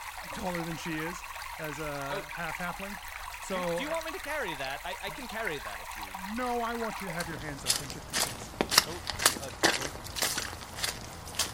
taller than she is as a oh. half halfling. So, do you, do you want uh, me to carry that? I, I can carry that if you. No, I want you to have your hands open just in case. Oh, uh, sure, sure thing.